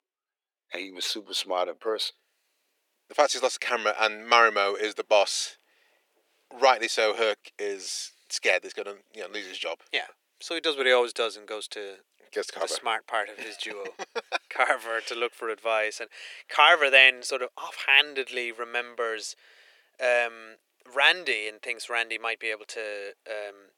and he was super smart in person. The fact he's lost the camera and Marimo is the boss, rightly so. Herc is scared; that he's going to you know, lose his job. Yeah. So he does what he always does and goes to Guess the smart part of his duo, Carver, to look for advice. And Carver then sort of offhandedly remembers um, Randy and thinks Randy might be able to um,